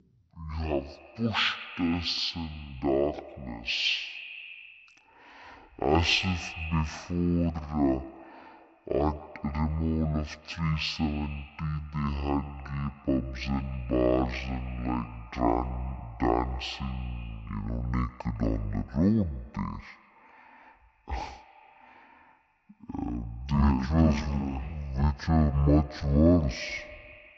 you have pushed us in darkness," as if before uh, at removal of three seventy they had gay pubs and bars and like dran- dancing, you know, naked on the road there. yeah, they, which they, was uh, which was much worse.